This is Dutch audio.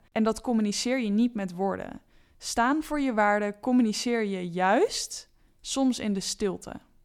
En dat communiceer je niet met woorden. Staan voor je waarde communiceer je juist soms in de stilte